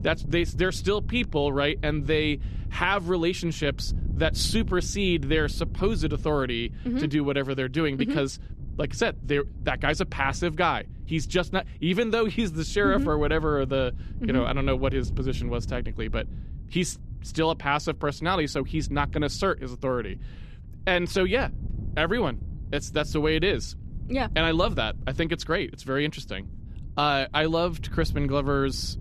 that's they they're still people right and they have relationships that supersede their supposed authority mm-hmm. to do whatever they're doing mm-hmm. because like i said that guy's a passive guy he's just not even though he's the sheriff mm-hmm. or whatever or the you mm-hmm. know i don't know what his position was technically but he's Still a passive personality, so he's not going to assert his authority, and so yeah, everyone—it's that's the way it is. Yeah, and I love that. I think it's great. It's very interesting. Uh, I loved Crispin Glover's